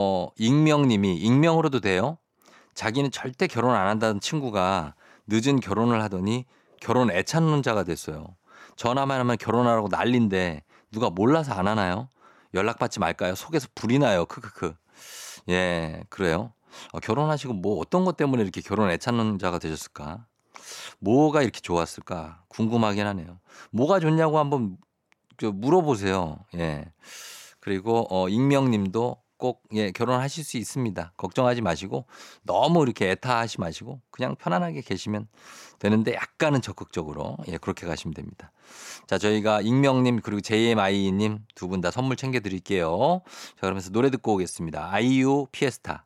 익명님이, 익명으로도 돼요. 자기는 절대 결혼 안 한다는 친구가 늦은 결혼을 하더니 결혼 애 찾는 자가 됐어요. 전화만 하면 결혼하라고 난리인데 누가 몰라서 안 하나요? 연락받지 말까요? 속에서 불이 나요. 크크크. 예, 그래요. 결혼하시고 뭐 어떤 것 때문에 이렇게 결혼 애 찾는 자가 되셨을까? 뭐가 이렇게 좋았을까? 궁금하긴 하네요. 뭐가 좋냐고 한번 물어보세요. 예. 그리고 어, 익명님도 꼭예 결혼하실 수 있습니다. 걱정하지 마시고 너무 이렇게 애타 하시지 마시고 그냥 편안하게 계시면 되는데 약간은 적극적으로 예 그렇게 가시면 됩니다. 자 저희가 익명님 그리고 JMI 님두분다 선물 챙겨 드릴게요. 자 그러면서 노래 듣고 오겠습니다. IU 피에스타